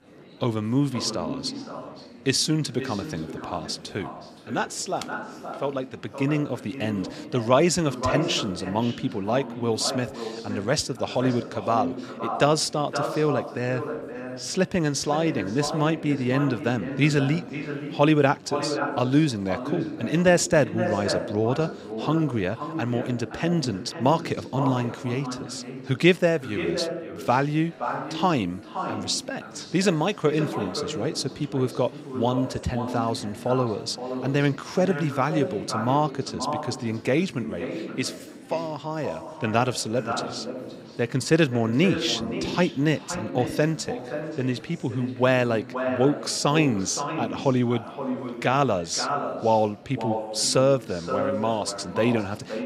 over movie stars is soon to become a thing of the past, too. And that slap felt like the beginning of the end the rising of tensions among people like will smith and the rest of the hollywood cabal it does start to feel like they're slipping and sliding and this might be the end of them these elite hollywood actors are losing their cool and in their stead will rise a broader hungrier and more independent market of online creators who give their viewers value time And respect. These are micro influencers, right? So people who've got one to 10,000 followers. And they're incredibly valuable to marketers because the engagement rate is far higher than that of celebrities. They're considered more niche and tight knit and authentic than these people who wear like woke signs at Hollywood galas. While people serve them wearing masks and they don't have to,